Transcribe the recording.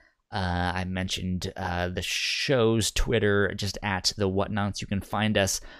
I mentioned uh, the show's Twitter, just at the Whatnots. You can find us